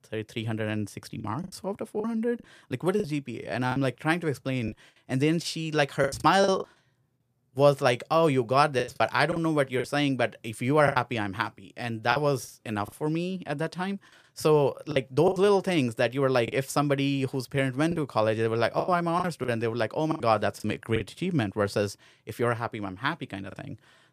hundred and sixty marks out of four hundred? Like, what is GPA? And I'm like trying to explain, and then she like her smile. Was like, oh, you got this, but I don't know what you're saying. But if you are happy, I'm happy. And that was enough for me at that time. So, like those little things that you were like, if somebody whose parent went to college, they were like, oh, I'm an honor student. They were like, oh my God, that's a great achievement. Versus if you're happy, I'm happy kind of thing.